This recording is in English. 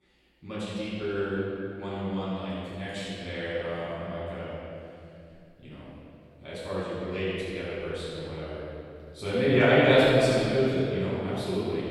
much deeper one-to-one like connection there uh on like uh you know as far as you relating to the other person or whatever So maybe maybe that's what has something to do with it, you know. Absolutely,